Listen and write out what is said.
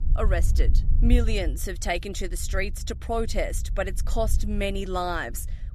arrested. Millions have taken to the streets to protest, but it's cost many lives,